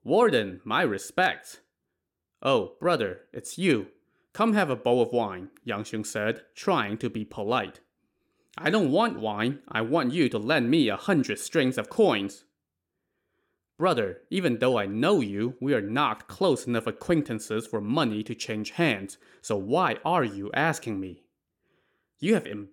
Warden, my respects. Oh, brother, it's you. Come have a bowl of wine, Yang Xiong said, trying to be polite. I don't want wine. I want you to lend me a hundred strings of coins. Brother, even though I know you, we are not close enough acquaintances for money to change hands. So why are you asking me? You have